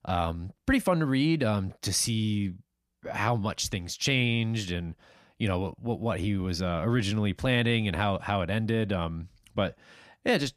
Um, pretty fun to read um, to see how much things changed and you know what, what he was uh, originally planning and how, how it ended. Um, but yeah, just